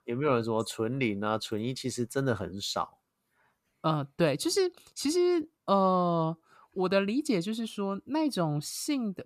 。有没有人说纯零啊、纯一？其实真的很少。嗯，对，就是其实呃。我的理解就是说，那种性的